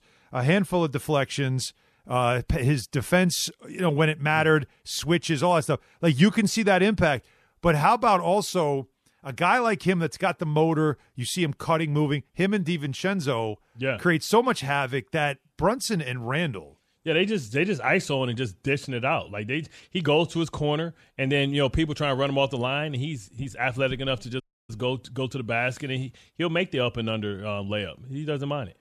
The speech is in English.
a handful of deflections. Uh, his defense you know when it mattered switches all that stuff like you can see that impact but how about also a guy like him that's got the motor you see him cutting moving him and DiVincenzo yeah. create so much havoc that brunson and randall yeah they just they just iso and just dishing it out like they he goes to his corner and then you know people trying to run him off the line and he's, he's athletic enough to just go to, go to the basket and he, he'll make the up and under uh, layup he doesn't mind it